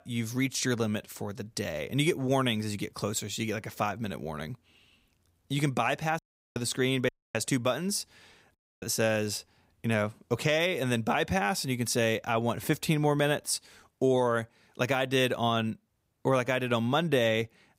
you've reached your limit for the day and you get warnings as you get closer so you get like a five minute warning you can bypass the screen basically has two buttons uh, that says you know okay and then bypass and you can say i want 15 more minutes or like i did on or like i did on monday